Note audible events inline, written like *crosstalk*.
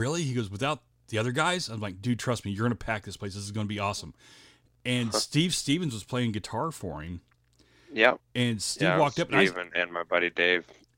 he goes without the other guys i'm like dude trust me you're going to pack this place this is going to be awesome and *laughs* steve stevens was playing guitar for him yeah and steve yeah, walked up dave and i and my buddy dave